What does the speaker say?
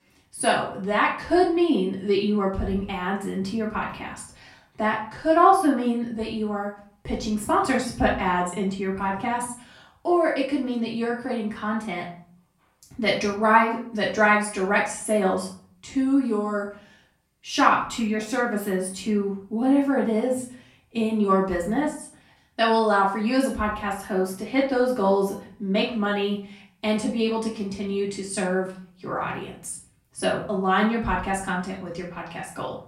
so that could mean that you are putting ads into your podcast that could also mean that you are pitching sponsors to put ads into your podcast or it could mean that you're creating content that drive that drives direct sales to your shop to your services to whatever it is in your business that will allow for you as a podcast host to hit those goals make money and to be able to continue to serve your audience so align your podcast content with your podcast goal